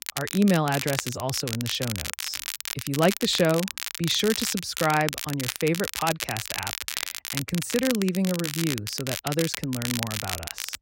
our email address is also in the show notes if you like the show be sure to subscribe on your favorite podcast app and consider leaving a review so that others can learn more about us